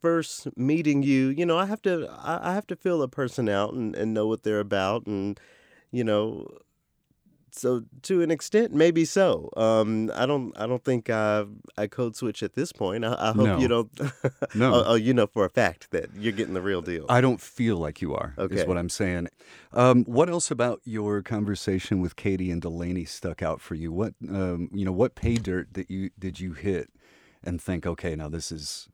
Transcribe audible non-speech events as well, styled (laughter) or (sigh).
first meeting you, you know, I have to I have to feel a person out and, and know what they're about and, you know, so to an extent, maybe so. Um, I don't I don't think I, I code switch at this point. I, I hope no. you don't (laughs) no oh, you know for a fact that you're getting the real deal. I don't feel like you are., okay. Is what I'm saying., um, What else about your conversation with Katie and Delaney stuck out for you? What um, you know, what pay dirt that you did you hit and think, okay, now this is